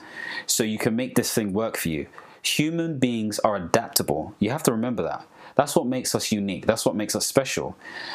so you can make this thing work for you. Human beings are adaptable. You have to remember that. That's what makes us unique. That's what makes us special.